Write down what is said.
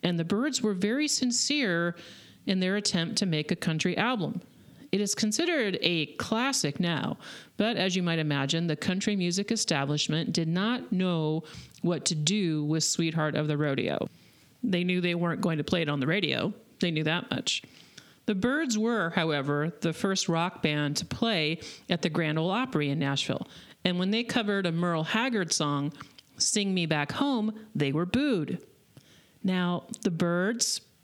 and the Birds were very sincere in their attempt to make a country album. It is considered a classic now, but as you might imagine, the country music establishment did not know what to do with Sweetheart of the Rodeo. They knew they weren't going to play it on the radio, they knew that much. The Birds were, however, the first rock band to play at the Grand Ole Opry in Nashville and when they covered a merle haggard song sing me back home they were booed now the birds